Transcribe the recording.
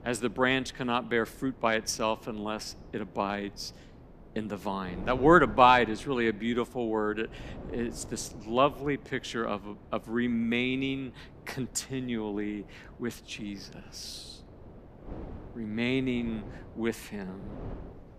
as the branch cannot bear fruit by itself unless it abides. In the vine that word abide is really a beautiful word, it's this lovely picture of, of remaining continually with Jesus. Remaining with Him,